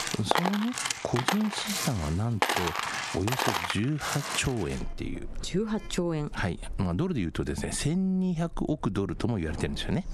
そのね個人資産はなんとおよそ18兆円っていう18兆円はい、まあ、ドルで言うとですね1200億ドルとも言われてるんですよね